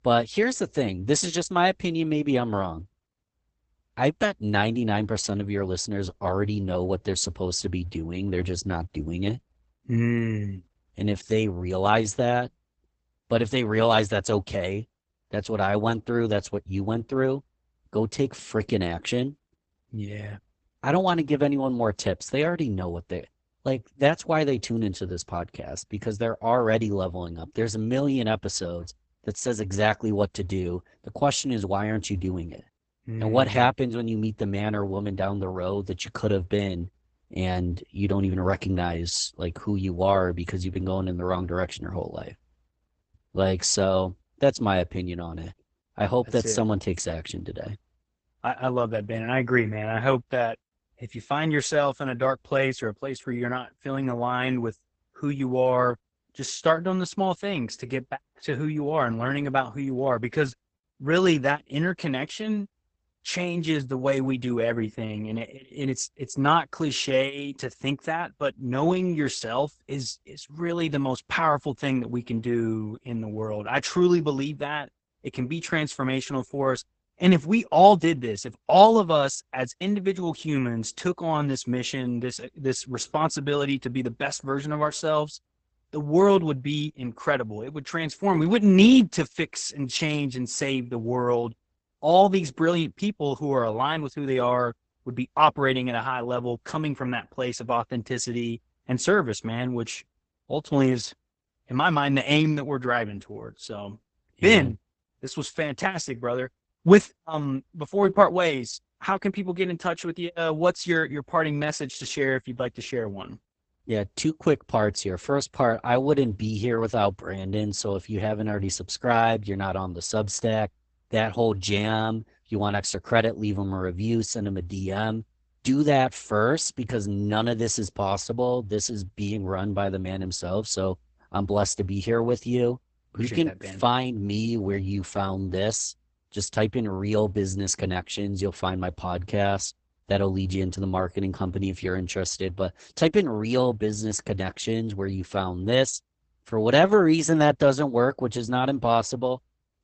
But here's the thing this is just my opinion. Maybe I'm wrong. I bet 99% of your listeners already know what they're supposed to be doing. They're just not doing it. Mm. And if they realize that, but if they realize that's okay, that's what I went through, that's what you went through, go take freaking action. Yeah. I don't want to give anyone more tips. They already know what they're like that's why they tune into this podcast because they're already leveling up there's a million episodes that says exactly what to do the question is why aren't you doing it mm. and what happens when you meet the man or woman down the road that you could have been and you don't even recognize like who you are because you've been going in the wrong direction your whole life like so that's my opinion on it i hope that's that it. someone takes action today I-, I love that ben and i agree man i hope that if you find yourself in a dark place or a place where you're not feeling aligned with who you are, just start doing the small things to get back to who you are and learning about who you are. Because really, that interconnection changes the way we do everything, and it, and it's it's not cliche to think that. But knowing yourself is is really the most powerful thing that we can do in the world. I truly believe that it can be transformational for us. And if we all did this, if all of us as individual humans took on this mission, this this responsibility to be the best version of ourselves, the world would be incredible. It would transform. We wouldn't need to fix and change and save the world. All these brilliant people who are aligned with who they are would be operating at a high level, coming from that place of authenticity and service, man. Which ultimately is, in my mind, the aim that we're driving toward. So, Ben, Amen. this was fantastic, brother. With um, before we part ways, how can people get in touch with you? Uh, what's your your parting message to share if you'd like to share one? Yeah, two quick parts here. First part: I wouldn't be here without Brandon. So if you haven't already subscribed, you're not on the Substack. That whole jam. If you want extra credit, leave them a review, send them a DM. Do that first because none of this is possible. This is being run by the man himself. So I'm blessed to be here with you. Appreciate you can that, find me where you found this. Just type in Real Business Connections. You'll find my podcast. That'll lead you into the marketing company if you're interested. But type in Real Business Connections where you found this. For whatever reason, that doesn't work, which is not impossible.